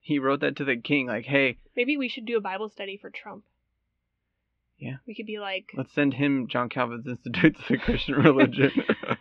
he wrote that to the king like hey maybe we should do a bible study for Trump yeah we could be like let's send him John Calvin's Institutes of the Christian religion